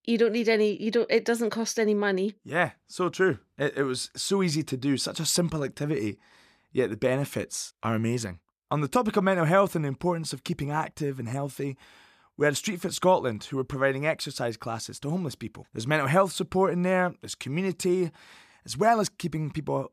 you don't need any, you don't. it doesn't cost any money. yeah, so true. it, it was so easy to do, such a simple activity. Yet the benefits are amazing. On the topic of mental health and the importance of keeping active and healthy, we had Street Fit Scotland who were providing exercise classes to homeless people. There's mental health support in there, there's community, as well as keeping people